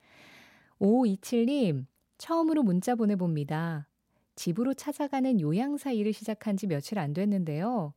오이칠님 처음으로 문자 보내봅니다. 집으로 찾아가는 요양사 일을 시작한 지 며칠 안됐는데요.